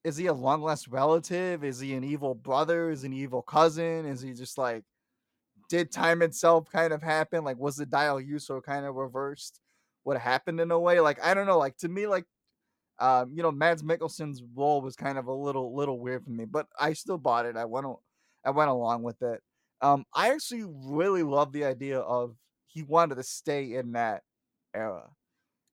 Is he a long lost relative? Is he an evil brother? Is he an evil cousin? Is he just like, did time itself kind of happen? Like, was the dial use kind of reversed what happened in a way? Like, I don't know. Like to me, like, um, you know, Mads Mikkelsen's role was kind of a little little weird for me, but I still bought it. I went, I went along with it. um I actually really love the idea of he wanted to stay in that era,